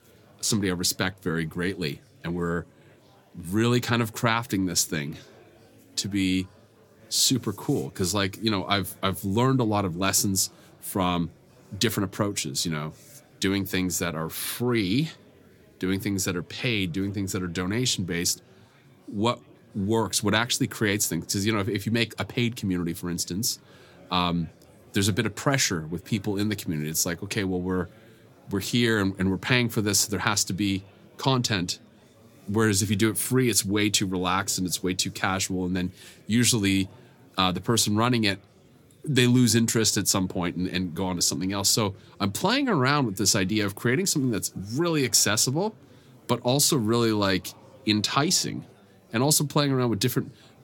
Somebody I respect very greatly and we're really kind of crafting this thing to be super cool because like you know i've I've learned a lot of lessons from different approaches you know doing things that are free doing things that are paid doing things that are donation based what works what actually creates things because you know if, if you make a paid community for instance um, there's a bit of pressure with people in the community it's like okay well we're we're here and, and we're paying for this, so there has to be content. Whereas if you do it free, it's way too relaxed and it's way too casual, and then usually uh, the person running it they lose interest at some point and, and go on to something else. So I'm playing around with this idea of creating something that's really accessible, but also really like enticing, and also playing around with different